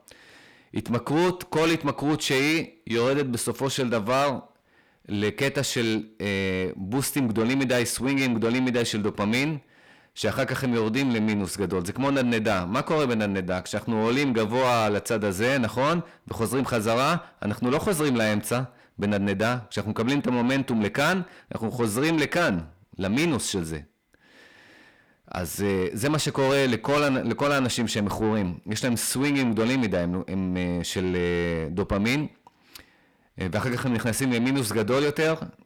התמכרות, כל התמכרות שהיא יורדת בסופו של דבר לקטע של אה, בוסטים גדולים מדי, סווינגים גדולים מדי של דופמין. שאחר כך הם יורדים למינוס גדול. זה כמו נדנדה. מה קורה בנדנדה? כשאנחנו עולים גבוה לצד הזה, נכון, וחוזרים חזרה, אנחנו לא חוזרים לאמצע בנדנדה. כשאנחנו מקבלים את המומנטום לכאן, אנחנו חוזרים לכאן, למינוס של זה. אז זה מה שקורה לכל, לכל האנשים שהם מכורים. יש להם סווינגים גדולים מדי הם, הם של דופמין, ואחר כך הם נכנסים למינוס גדול יותר,